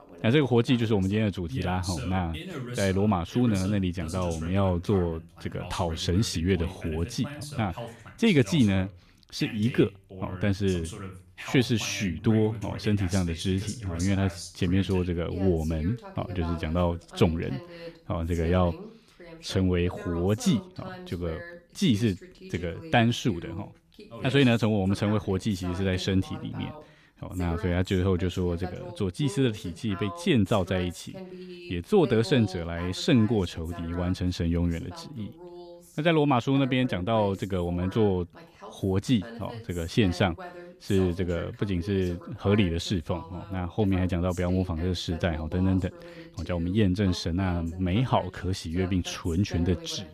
那这个活祭就是我们今天的主题啦。哈、哦，那在罗马书呢，那里讲到我们要做这个讨神喜悦的活祭。哈、哦，那这个祭呢是一个哦，但是却是许多哦身体上的肢体。哈、哦，因为他前面说这个我们哦，就是讲到众人哦，这个要。成为活祭啊，这个祭是这个单数的哈。那所以呢，成为我们成为活祭，其实是在身体里面哦。那所以他最后就说，这个做祭司的体系被建造在一起，也做得胜者来胜过仇敌，完成神永远的旨意。那在罗马书那边讲到这个，我们做活祭哦，这个线上。是这个，不仅是合理的侍奉哦，那后面还讲到不要模仿这个时代哦，等等等，我、哦、叫我们验证神那、啊、美好、可喜悦并存全的旨